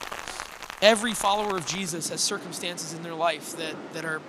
every follower of jesus has circumstances in their life that, that are